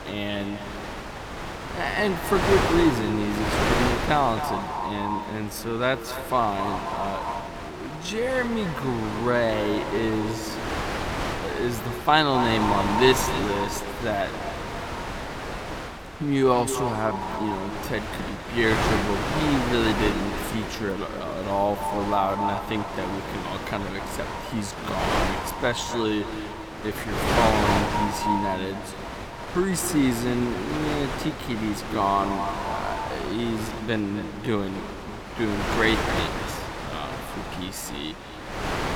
and. And for good reason, he's extremely talented and, and so that's fine. Uh, Jeremy Gray is is the final name on this list that you also have you know Ted cudi Pietro, but he really didn't feature at, at all for loud and I think that we can all kind of accept he's gone, especially if you're following DC Uniteds preseason, you know has gone. Uh, he's been doing doing great things uh, for DC.